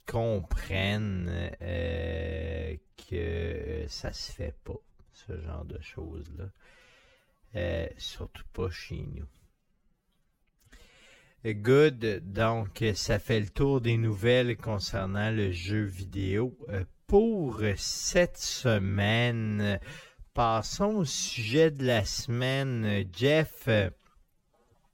comprennent euh, que ça se fait pas, ce genre de choses-là. Euh, surtout pas chez nous. Good, donc ça fait le tour des nouvelles concernant le jeu vidéo. Pour cette semaine, passons au sujet de la semaine. Jeff...